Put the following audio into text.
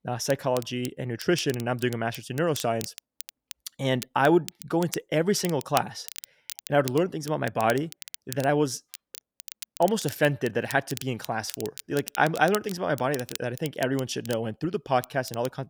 uh, psychology and nutrition and i'm doing a master's in neuroscience and I would go into every single class and I would learn things about my body that I was almost offended that it had to be in class for. Like, I'm, I learned things about my body that, that I think everyone should know. And through the podcast and all the content